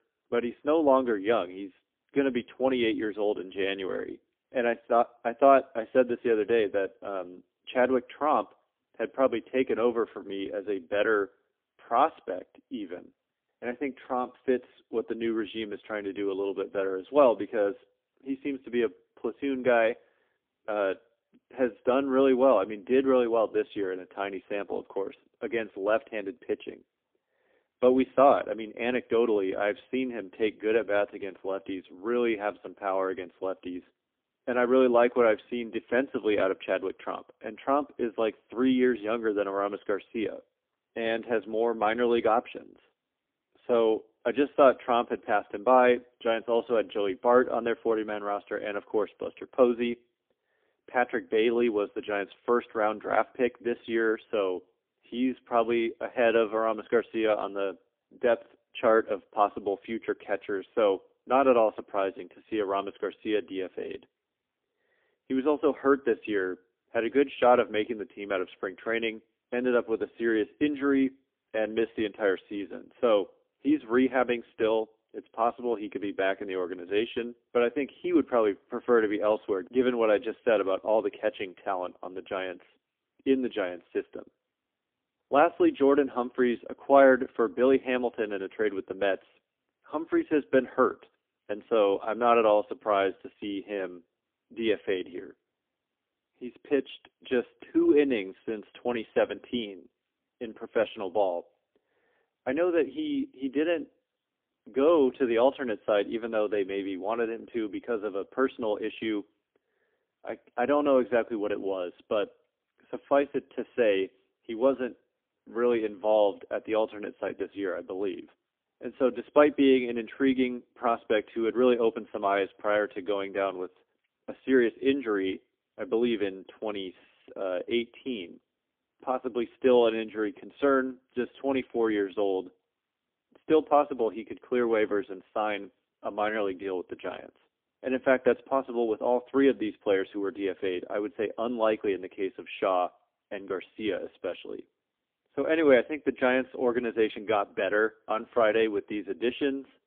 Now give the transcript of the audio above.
but he's no longer young he's gonna be 28 years old in january and i thought i, thought, I said this the other day that um, chadwick trump had probably taken over for me as a better Prospect, even. And I think Trump fits what the new regime is trying to do a little bit better as well, because he seems to be a platoon guy, uh, has done really well. I mean, did really well this year in a tiny sample, of course, against left handed pitching. But we saw it. I mean, anecdotally, I've seen him take good at bats against lefties, really have some power against lefties. And I really like what I've seen defensively out of Chadwick Trump. And Trump is like three years younger than Aramis Garcia and has more minor league options. So, I just thought Trump had passed him by. Giants also had Joey Bart on their 40-man roster and of course Buster Posey. Patrick Bailey was the Giants' first-round draft pick this year, so he's probably ahead of Aramis Garcia on the depth chart of possible future catchers. So, not at all surprising to see Aramis Garcia DFA'd. He was also hurt this year. Had a good shot of making the team out of spring training. Ended up with a serious injury and missed the entire season. So he's rehabbing still. It's possible he could be back in the organization, but I think he would probably prefer to be elsewhere given what I just said about all the catching talent on the Giants in the Giants system. Lastly, Jordan Humphreys acquired for Billy Hamilton in a trade with the Mets. Humphreys has been hurt, and so I'm not at all surprised to see him dfa here. He's pitched just two innings since 2017 in professional ball. I know that he, he didn't go to the alternate site, even though they maybe wanted him to, because of a personal issue. I, I don't know exactly what it was, but suffice it to say, he wasn't really involved at the alternate site this year, I believe. And so, despite being an intriguing prospect who had really opened some eyes prior to going down with a serious injury. I believe in 2018. Possibly still an injury concern, just 24 years old. It's still possible he could clear waivers and sign a minor league deal with the Giants. And in fact, that's possible with all three of these players who were DFA'd. I would say unlikely in the case of Shaw and Garcia, especially. So, anyway, I think the Giants organization got better on Friday with these additions.